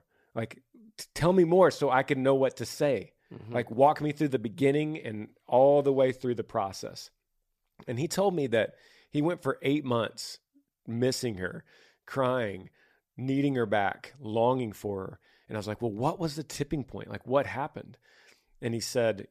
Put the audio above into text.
like. Tell me more so I can know what to say. Mm-hmm. Like walk me through the beginning and all the way through the process. And he told me that he went for eight months missing her, crying, needing her back, longing for her. And I was like, Well, what was the tipping point? Like what happened? And he said,